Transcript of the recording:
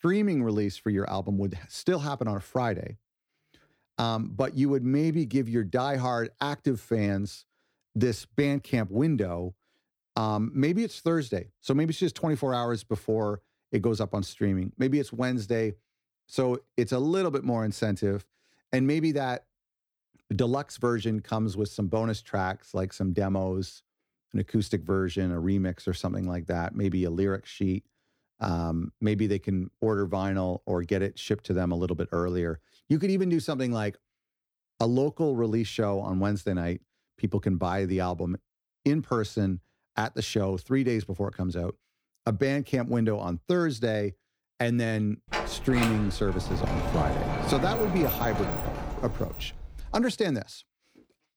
release for your album would still happen on a Friday. Um, but you would maybe give your diehard, active fans this Bandcamp window. Um, maybe it's Thursday, so maybe it's just 24 hours before it goes up on streaming. Maybe it's Wednesday, so it's a little bit more incentive. And maybe that deluxe version comes with some bonus tracks, like some demos, an acoustic version, a remix, or something like that. Maybe a lyric sheet. Um, Maybe they can order vinyl or get it shipped to them a little bit earlier. You could even do something like a local release show on Wednesday night. People can buy the album in person at the show three days before it comes out, a band camp window on Thursday, and then streaming services on Friday. So that would be a hybrid approach. Understand this